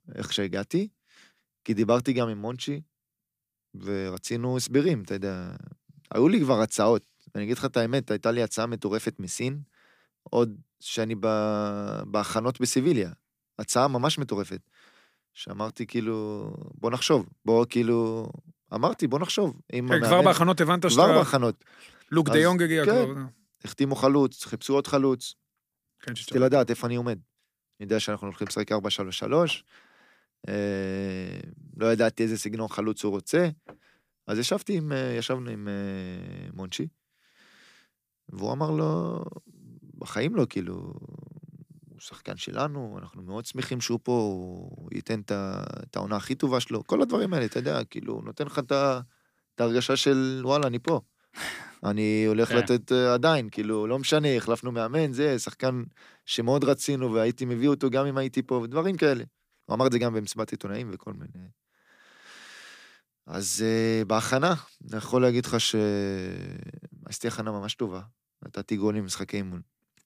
איך שהגעתי, כי דיברתי גם עם מונצ'י, ורצינו הסברים, אתה יודע. היו לי כבר הצעות. אני אגיד לך את האמת, הייתה לי הצעה מטורפת מסין, עוד שאני בהכנות בסיביליה. הצעה ממש מטורפת. שאמרתי כאילו, בוא נחשוב, בוא כאילו, אמרתי, בוא נחשוב. כן, כבר בהכנות הבנת שאתה... כבר שה... בהכנות. לוק די הונגי כן. הגיע. החתימו חלוץ, חיפשו עוד חלוץ. כן, שצריך. רציתי לדעת איפה אני עומד. אני יודע שאנחנו הולכים לשחק 4-3-3. אה, לא ידעתי איזה סגנון חלוץ הוא רוצה. אז ישבנו עם, ישבתי עם, עם מונצ'י. והוא אמר לו, בחיים לא, כאילו, הוא שחקן שלנו, אנחנו מאוד שמחים שהוא פה, הוא ייתן את העונה הכי טובה שלו, כל הדברים האלה, אתה יודע, כאילו, נותן לך את ההרגשה של, וואלה, אני פה. אני הולך okay. לתת עדיין, כאילו, לא משנה, החלפנו מאמן, זה, שחקן שמאוד רצינו, והייתי מביא אותו גם אם הייתי פה, ודברים כאלה. הוא אמר את זה גם במסיבת עיתונאים וכל מיני. אז uh, בהכנה, אני יכול להגיד לך ש... מסתייחנה ממש טובה, נתתי גול עם משחקי אימון.